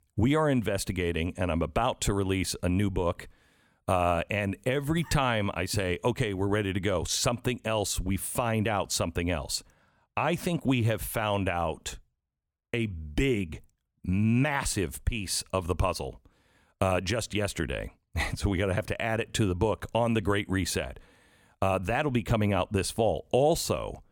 We are investigating, and I'm about to release a new book. Uh, and every time I say, okay, we're ready to go, something else, we find out something else. I think we have found out. A big, massive piece of the puzzle uh, just yesterday. so, we're going to have to add it to the book on the Great Reset. Uh, that'll be coming out this fall. Also, um, uh,